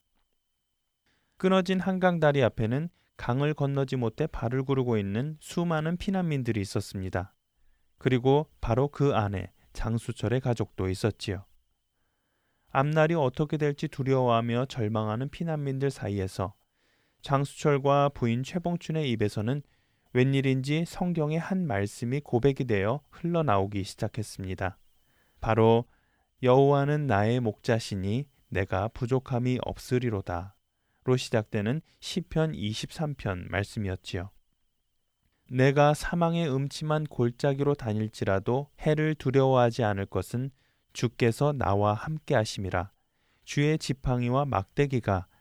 끊어진 한강다리 앞에는 강을 건너지 못해 발을 구르고 있는 수많은 피난민들이 있었습니다. 그리고 바로 그 안에 장수철의 가족도 있었지요. 앞날이 어떻게 될지 두려워하며 절망하는 피난민들 사이에서 장수철과 부인 최봉춘의 입에서는 웬일인지 성경의 한 말씀이 고백이 되어 흘러나오기 시작했습니다. 바로 여호와는 나의 목자시니 내가 부족함이 없으리로다. 로 시작되는 시편 23편 말씀이었지요. 내가 사망의 음침한 골짜기로 다닐지라도 해를 두려워하지 않을 것은 주께서 나와 함께 하심이라 주의 지팡이와 막대기가